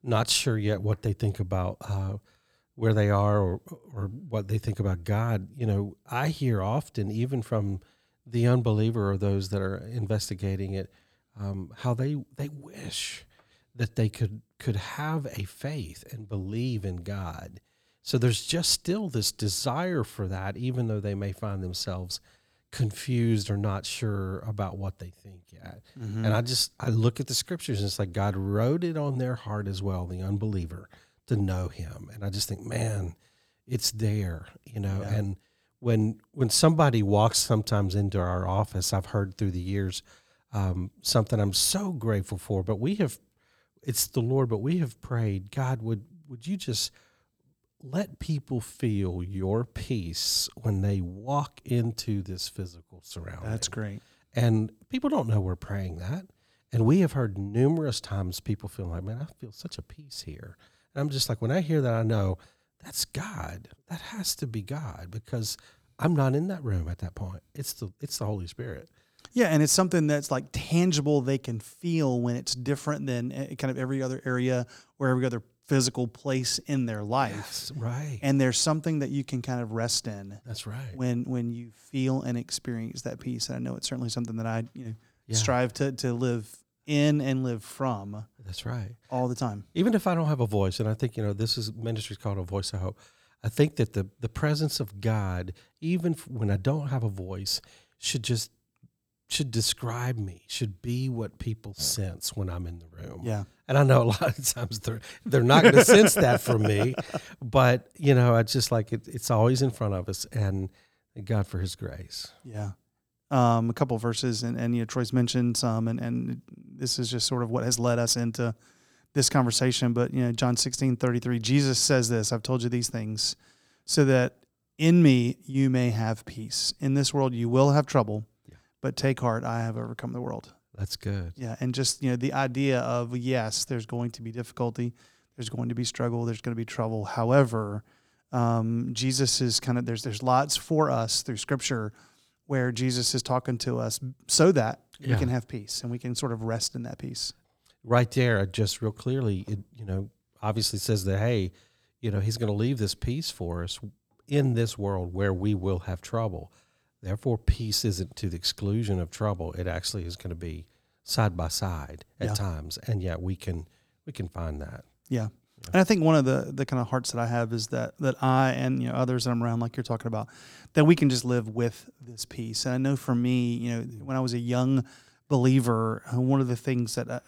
not sure yet what they think about uh, where they are or, or what they think about God, you know, I hear often, even from the unbeliever or those that are investigating it, um, how they they wish that they could could have a faith and believe in God. So there's just still this desire for that even though they may find themselves confused or not sure about what they think yet. Mm-hmm. And I just I look at the scriptures and it's like God wrote it on their heart as well, the unbeliever to know him and I just think, man, it's there you know yeah. and when when somebody walks sometimes into our office, I've heard through the years, um, something I'm so grateful for but we have it's the Lord but we have prayed God would would you just let people feel your peace when they walk into this physical surrounding That's great and people don't know we're praying that and we have heard numerous times people feel like man I feel such a peace here and I'm just like when I hear that I know that's God that has to be God because I'm not in that room at that point it's the it's the Holy Spirit. Yeah, and it's something that's like tangible they can feel when it's different than kind of every other area or every other physical place in their life. Yes, right. And there's something that you can kind of rest in. That's right. When when you feel and experience that peace, And I know it's certainly something that I you know yeah. strive to to live in and live from. That's right. All the time, even if I don't have a voice, and I think you know this is ministry called a voice. I hope I think that the the presence of God, even when I don't have a voice, should just should describe me, should be what people sense when I'm in the room. Yeah, and I know a lot of times they're they're not going to sense that from me, but you know, I just like it, it's always in front of us. And thank God for His grace. Yeah, Um, a couple of verses, and and you know, Troy's mentioned some, and and this is just sort of what has led us into this conversation. But you know, John 16:33, Jesus says this. I've told you these things, so that in me you may have peace. In this world you will have trouble. But take heart, I have overcome the world. That's good. Yeah, and just you know, the idea of yes, there's going to be difficulty, there's going to be struggle, there's going to be trouble. However, um, Jesus is kind of there's there's lots for us through Scripture where Jesus is talking to us so that yeah. we can have peace and we can sort of rest in that peace. Right there, just real clearly, it you know obviously says that hey, you know, he's going to leave this peace for us in this world where we will have trouble therefore peace isn't to the exclusion of trouble it actually is going to be side by side at yeah. times and yet we can we can find that yeah. yeah and i think one of the the kind of hearts that i have is that that i and you know others that i'm around like you're talking about that we can just live with this peace and i know for me you know when i was a young believer one of the things that